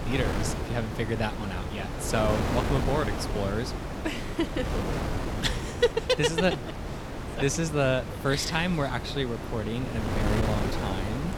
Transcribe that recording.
theaters, if you haven't figured that one out yet. So, welcome aboard, explorers. this, is the, this is the first time we're actually recording in a very long time.